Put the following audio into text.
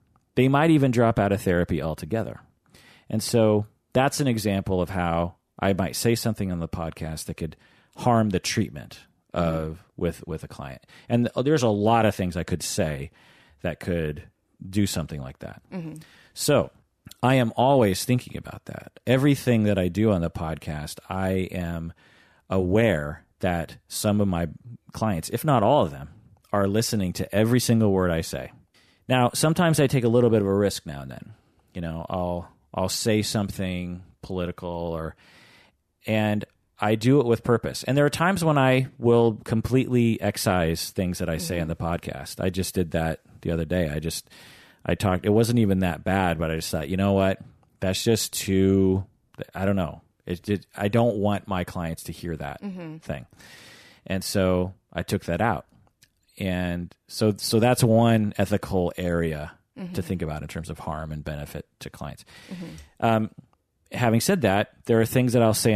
They might even drop out of therapy altogether. And so that's an example of how I might say something on the podcast that could harm the treatment of mm-hmm. with with a client and there's a lot of things i could say that could do something like that mm-hmm. so i am always thinking about that everything that i do on the podcast i am aware that some of my clients if not all of them are listening to every single word i say now sometimes i take a little bit of a risk now and then you know i'll i'll say something political or and I do it with purpose. And there are times when I will completely excise things that I say mm-hmm. in the podcast. I just did that the other day. I just I talked, it wasn't even that bad, but I just thought, you know what? That's just too I don't know. It did I don't want my clients to hear that mm-hmm. thing. And so I took that out. And so so that's one ethical area mm-hmm. to think about in terms of harm and benefit to clients. Mm-hmm. Um Having said that, there are things that I'll say